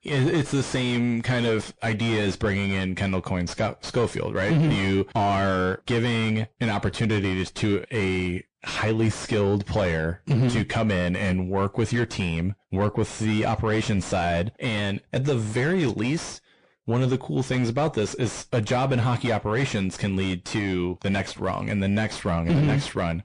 It's the same kind of idea as bringing in Kendall Coyne Sco- Schofield, right? Mm-hmm. You are giving an opportunity to a highly skilled player mm-hmm. to come in and work with your team, work with the operations side. And at the very least, one of the cool things about this is a job in hockey operations can lead to the next rung and the next rung mm-hmm. and the next run.